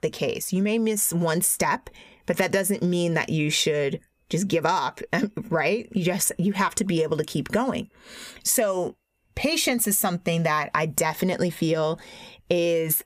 the case. You may miss one step, but that doesn't mean that you should just give up, right? You just you have to be able to keep going. So, patience is something that I definitely feel is